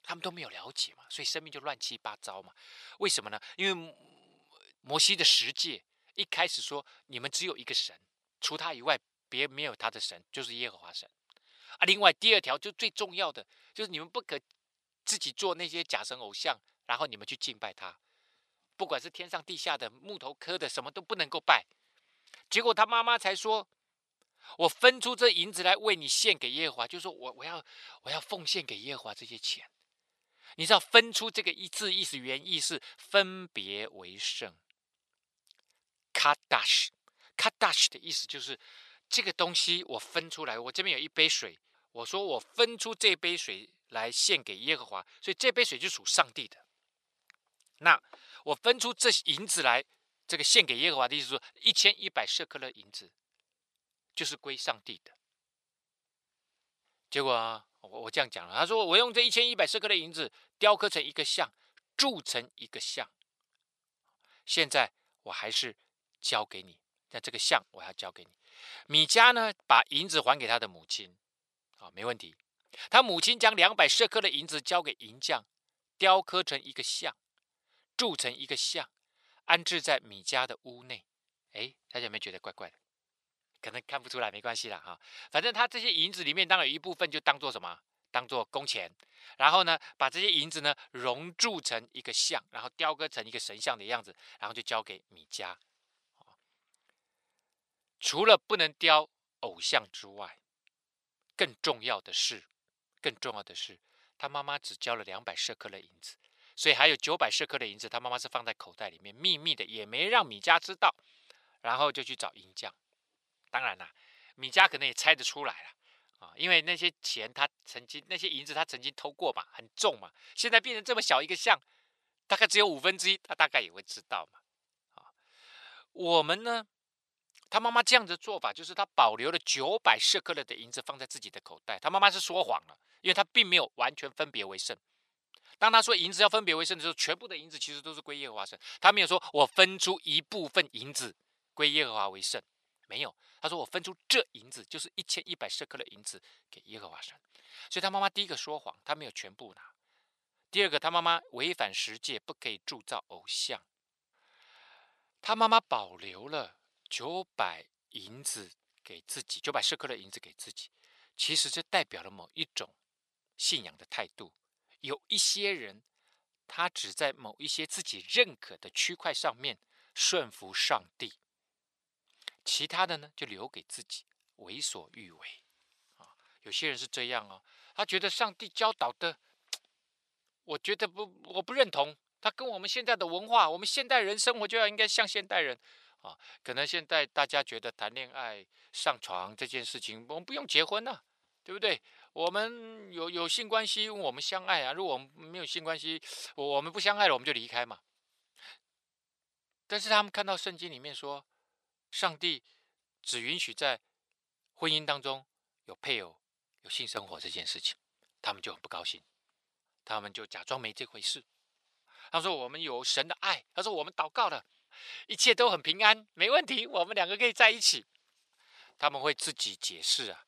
他们都没有了解嘛，所以生命就乱七八糟嘛。为什么呢？因为摩西的世界一开始说，你们只有一个神，除他以外别没有他的神，就是耶和华神啊。另外第二条就最重要的，就是你们不可自己做那些假神偶像，然后你们去敬拜他，不管是天上地下的木头刻的，什么都不能够拜。结果他妈妈才说，我分出这银子来为你献给耶和华，就是说我我要我要奉献给耶和华这些钱。你知道分出这个一字意思原意是分别为圣。Kadash，Kadash 的意思就是这个东西我分出来，我这边有一杯水，我说我分出这杯水来献给耶和华，所以这杯水就属上帝的。那我分出这银子来，这个献给耶和华的意思说一千一百舍克勒银子就是归上帝的。结果啊。我我这样讲了，他说我用这一千一百四克的银子雕刻成一个像，铸成一个像，现在我还是交给你。那这个像我要交给你。米迦呢，把银子还给他的母亲，啊、哦，没问题。他母亲将两百四克的银子交给银匠，雕刻成一个像，铸成一个像，安置在米迦的屋内。哎，大家有没有觉得怪怪的？可能看不出来，没关系了哈。反正他这些银子里面，当然有一部分就当做什么，当做工钱。然后呢，把这些银子呢熔铸成一个像，然后雕刻成一个神像的样子，然后就交给米迦、哦。除了不能雕偶像之外，更重要的是，更重要的是，他妈妈只交了两百舍克的银子，所以还有九百舍克的银子，他妈妈是放在口袋里面秘密的，也没让米迦知道。然后就去找银匠。当然啦，米迦可能也猜得出来了啊，因为那些钱他曾经那些银子他曾经偷过嘛，很重嘛，现在变成这么小一个像，大概只有五分之一，他大概也会知道嘛。啊，我们呢，他妈妈这样的做法就是他保留了九百舍克勒的银子放在自己的口袋，他妈妈是说谎了，因为他并没有完全分别为圣。当他说银子要分别为圣的时候，全部的银子其实都是归耶和华为圣，他没有说我分出一部分银子归耶和华为圣。没有，他说我分出这银子就是一千一百舍克的银子给耶和华神，所以他妈妈第一个说谎，他没有全部拿；第二个，他妈妈违反十诫，不可以铸造偶像。他妈妈保留了九百银子给自己，九百舍克的银子给自己，其实这代表了某一种信仰的态度。有一些人，他只在某一些自己认可的区块上面顺服上帝。其他的呢，就留给自己为所欲为啊！有些人是这样哦，他觉得上帝教导的，我觉得不，我不认同。他跟我们现在的文化，我们现代人生活就要应该像现代人啊。可能现在大家觉得谈恋爱、上床这件事情，我们不用结婚了、啊，对不对？我们有有性关系，我们相爱啊。如果我们没有性关系，我我们不相爱了，我们就离开嘛。但是他们看到圣经里面说。上帝只允许在婚姻当中有配偶、有性生活这件事情，他们就很不高兴，他们就假装没这回事。他说：“我们有神的爱。”他说：“我们祷告了，一切都很平安，没问题，我们两个可以在一起。”他们会自己解释啊